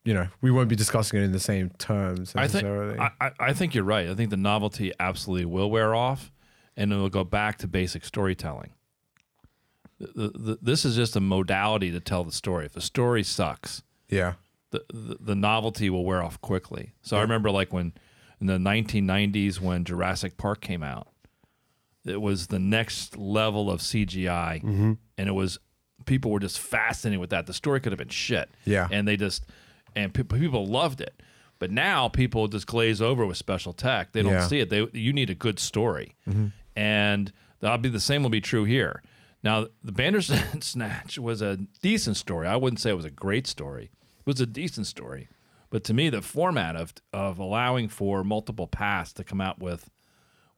you know we won't be discussing it in the same terms necessarily. I, think, I, I think you're right i think the novelty absolutely will wear off and it will go back to basic storytelling the, the, this is just a modality to tell the story. If the story sucks, yeah, the, the the novelty will wear off quickly. So yeah. I remember, like, when in the nineteen nineties when Jurassic Park came out, it was the next level of CGI, mm-hmm. and it was people were just fascinated with that. The story could have been shit, yeah. and they just and people people loved it. But now people just glaze over with special tech; they don't yeah. see it. They you need a good story, mm-hmm. and that'll be the same. Will be true here. Now the Banderson Snatch was a decent story. I wouldn't say it was a great story. It was a decent story, but to me the format of of allowing for multiple paths to come out with